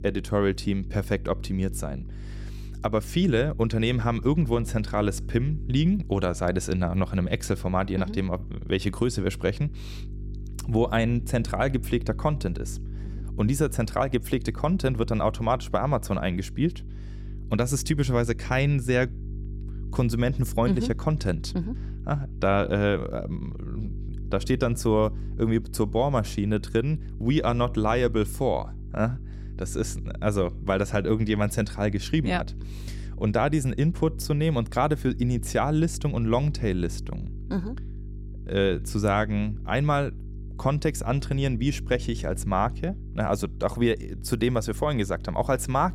editorial team perfekt optimiert sein aber viele unternehmen haben irgendwo ein zentrales pim liegen oder sei das in einer, noch in einem excel format je mhm. nachdem ob, welche größe wir sprechen wo ein zentral gepflegter content ist mhm. und dieser zentral gepflegte content wird dann automatisch bei amazon eingespielt und das ist typischerweise kein sehr konsumentenfreundlicher mhm. content mhm. Da, äh, da steht dann zur irgendwie zur bohrmaschine drin we are not liable for das ist also weil das halt irgendjemand zentral geschrieben ja. hat und da diesen input zu nehmen und gerade für initial und longtail listung mhm. äh, zu sagen einmal Kontext antrainieren, wie spreche ich als Marke? Na, also, auch wir, zu dem, was wir vorhin gesagt haben, auch als